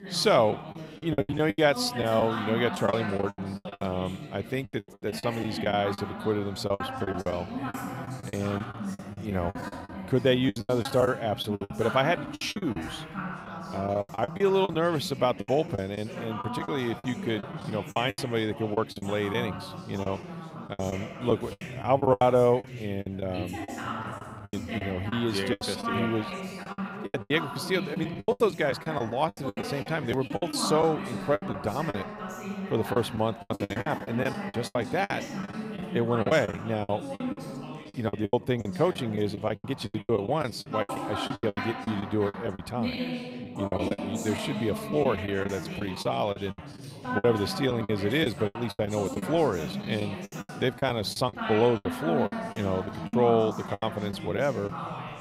so you know you know you got snell you know you got charlie morton um, i think that that some of these guys have acquitted themselves pretty well and uh, you know could they use another starter absolutely but if i had to choose uh, I'd be a little nervous about the bullpen and, and particularly if you could you know find somebody that could work some late innings, you know um, look Alvarado and um, you, you know he is Diego just Castillo. he was yeah Diego Castillo, I mean both those guys kind of lost it at the same time. They were both so incredibly dominant for the first month, month and a half. and then just like that, it went away. Now, you know the old thing in coaching is if I can get you to do it once, why can't I should be able to get you to do it every time? You know, like you, there should be a floor here that's pretty solid, and whatever the ceiling is, it is. But at least I know what the floor is, and they've kind of sunk below their floor. You know, the control, the confidence, whatever.